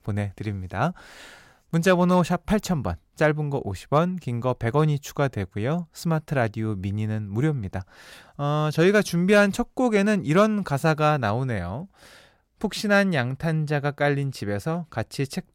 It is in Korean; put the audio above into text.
보내드립니다. 문자 번호 샵 8000번. 짧은 거 50원, 긴거 100원이 추가되고요. 스마트 라디오 미니는 무료입니다. 어, 저희가 준비한 첫 곡에는 이런 가사가 나오네요. 푹신한 양탄자가 깔린 집에서 같이